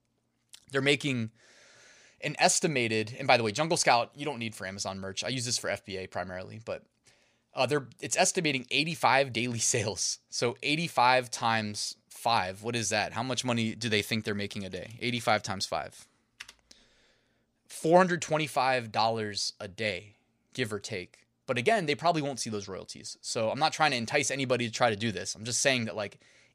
they're making an estimated, and by the way, Jungle Scout, you don't need for Amazon merch. I use this for FBA primarily, but uh, they're, it's estimating 85 daily sales. So 85 times. Five, what is that? How much money do they think they're making a day? 85 times five, $425 a day, give or take. But again, they probably won't see those royalties. So I'm not trying to entice anybody to try to do this. I'm just saying that, like,